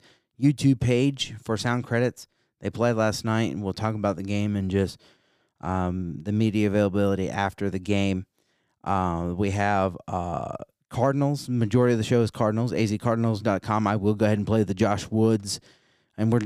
YouTube page for sound credits. They played last night, and we'll talk about the game and just um, the media availability after the game. Um, we have uh Cardinals. Majority of the show is Cardinals. azcardinals.com. I will go ahead and play the Josh Woods, and we're